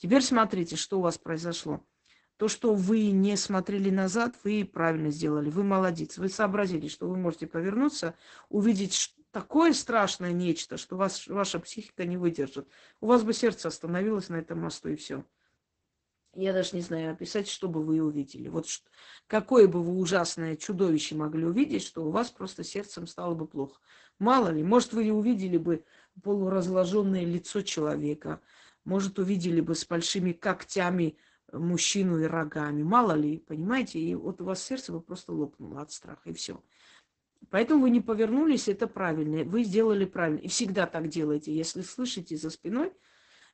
смотрите, что у вас произошло. То, что вы не смотрели назад, вы правильно сделали. Вы молодец. Вы сообразили, что вы можете повернуться, увидеть такое страшное нечто, что вас, ваша психика не выдержит. У вас бы сердце остановилось на этом мосту и все. Я даже не знаю описать, что бы вы увидели. Вот что, какое бы вы ужасное чудовище могли увидеть, что у вас просто сердцем стало бы плохо. Мало ли, может, вы и увидели бы полуразложенное лицо человека. Может, увидели бы с большими когтями мужчину и рогами. Мало ли, понимаете? И вот у вас сердце бы просто лопнуло от страха, и все. Поэтому вы не повернулись, это правильно. Вы сделали правильно. И всегда так делайте. Если слышите за спиной,